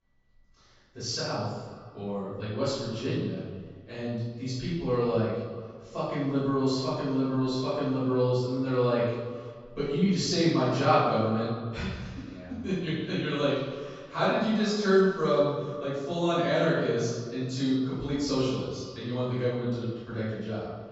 the South or like West Virginia and these people are like "fucking liberals, fucking liberals, fucking liberals" and then they're like but you need to save my job government yeah and, you're, and you're like how did you just turn from like full-on anarchist into complete socialist and you want the government to, to protect your job